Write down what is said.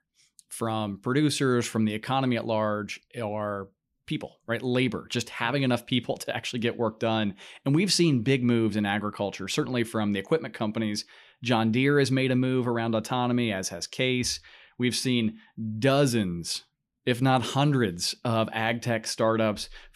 from producers, from the economy at large or People, right? Labor, just having enough people to actually get work done. And we've seen big moves in agriculture, certainly from the equipment companies. John Deere has made a move around autonomy, as has Case. We've seen dozens, if not hundreds, of ag tech startups